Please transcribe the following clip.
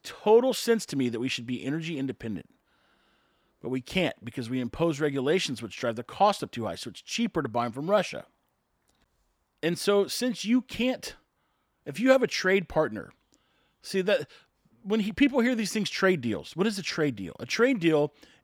total sense to me that we should be energy independent, but we can't because we impose regulations which drive the cost up too high. So it's cheaper to buy them from Russia. And so, since you can't, if you have a trade partner, see that when he, people hear these things, trade deals, what is a trade deal? A trade deal